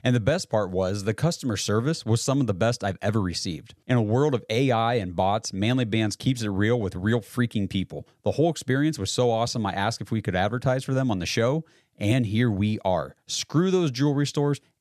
And the best part was the customer service was some of the best I've ever received. In a world of AI and bots, Manly Bands keeps it real with real freaking people. The whole experience was so awesome, I asked if we could advertise for them on the show, and here we are. Screw those jewelry stores